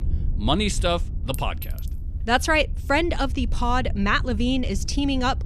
Money Stuff, the podcast. That's right. Friend of the pod, Matt Levine, is teaming up